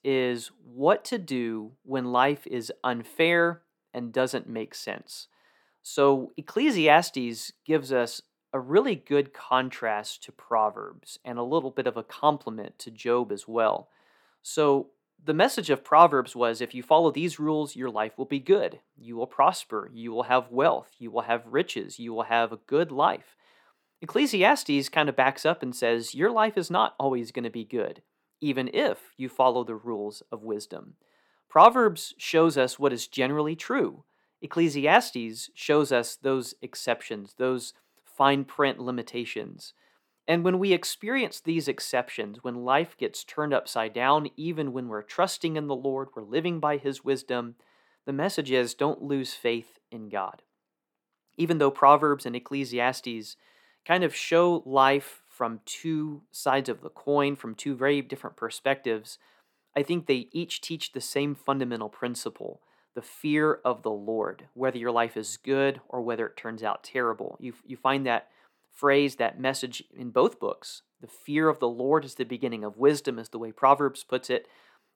is what to do when life is unfair. And doesn't make sense. So, Ecclesiastes gives us a really good contrast to Proverbs and a little bit of a compliment to Job as well. So, the message of Proverbs was if you follow these rules, your life will be good. You will prosper. You will have wealth. You will have riches. You will have a good life. Ecclesiastes kind of backs up and says your life is not always going to be good, even if you follow the rules of wisdom. Proverbs shows us what is generally true. Ecclesiastes shows us those exceptions, those fine print limitations. And when we experience these exceptions, when life gets turned upside down, even when we're trusting in the Lord, we're living by His wisdom, the message is don't lose faith in God. Even though Proverbs and Ecclesiastes kind of show life from two sides of the coin, from two very different perspectives, i think they each teach the same fundamental principle the fear of the lord whether your life is good or whether it turns out terrible you, you find that phrase that message in both books the fear of the lord is the beginning of wisdom is the way proverbs puts it